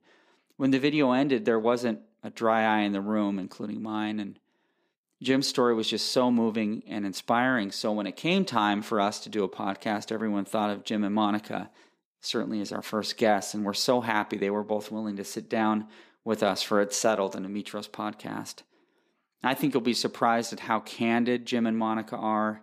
when the video ended there wasn't a dry eye in the room including mine and jim's story was just so moving and inspiring so when it came time for us to do a podcast everyone thought of jim and monica certainly as our first guests and we're so happy they were both willing to sit down with us for It's Settled in a Mitros podcast. I think you'll be surprised at how candid Jim and Monica are,